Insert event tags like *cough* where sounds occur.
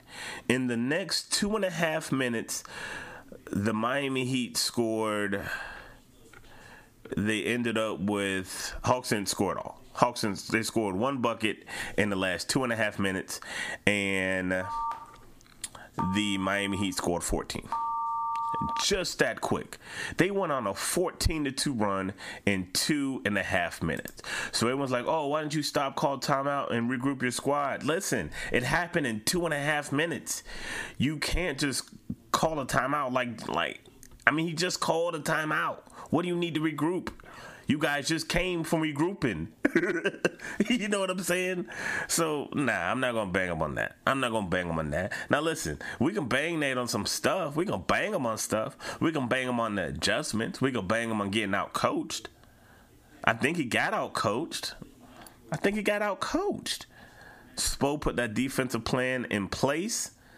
in the next two and a half minutes the miami heat scored they ended up with hawks and scored all Hawks, and they scored one bucket in the last two and a half minutes. And the Miami Heat scored 14. Just that quick. They went on a 14 to 2 run in two and a half minutes. So everyone's like, oh, why don't you stop, call timeout, and regroup your squad? Listen, it happened in two and a half minutes. You can't just call a timeout. like Like, I mean, he just called a timeout. What do you need to regroup? You guys just came from regrouping. *laughs* you know what I'm saying? So, nah, I'm not going to bang him on that. I'm not going to bang him on that. Now listen, we can bang Nate on some stuff. We can bang him on stuff. We can bang him on the adjustments. We can bang him on getting out coached. I think he got out coached. I think he got out coached. Spo put that defensive plan in place